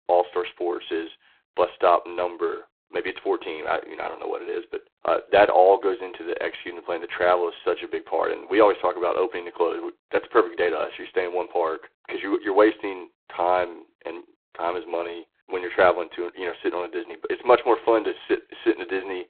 all star sports is bus stop number Maybe it's 14. I you know, I don't know what it is, but uh, that all goes into the executing the plan. The travel is such a big part, and we always talk about opening to close. That's a perfect day to us. You stay in one park because you, you're wasting time, and time is money when you're traveling to, you know, sitting on a Disney. It's much more fun to sit, sit in a Disney